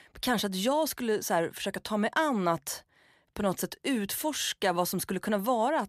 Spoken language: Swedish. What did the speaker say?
kanske att jag skulle så här, försöka ta mig an att på något sätt utforska vad som skulle kunna vara